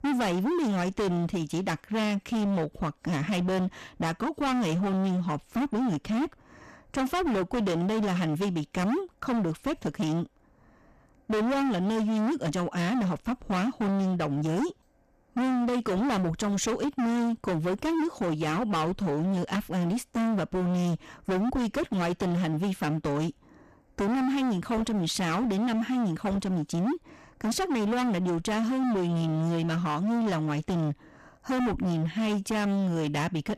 Như vậy, vấn đề ngoại tình thì chỉ đặt ra khi một hoặc cả hai bên đã có quan hệ hôn nhân hợp pháp với người khác. Trong pháp luật quy định đây là hành vi bị cấm, không được phép thực hiện. Đài Loan là nơi duy nhất ở châu Á đã hợp pháp hóa hôn nhân đồng giới. Nhưng đây cũng là một trong số ít nơi cùng với các nước Hồi giáo bảo thủ như Afghanistan và Brunei vẫn quy kết ngoại tình là hành vi phạm tội. Từ năm 2016 đến năm 2019, Cảnh sát Đài Loan đã điều tra hơn 10.000 người mà họ nghi là ngoại tình. Hơn 1.200 người đã bị